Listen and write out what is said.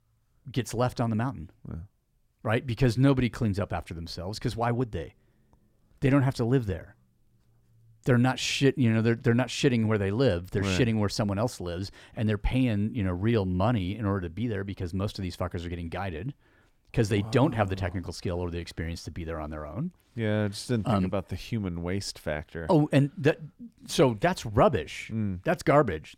gets left on the mountain, yeah. right? Because nobody cleans up after themselves. Because why would they? They don't have to live there. They're not shit. You know, they're they're not shitting where they live. They're right. shitting where someone else lives, and they're paying you know real money in order to be there because most of these fuckers are getting guided because they wow. don't have the technical skill or the experience to be there on their own. Yeah, I just didn't think um, about the human waste factor. Oh, and that. So that's rubbish. Mm. That's garbage.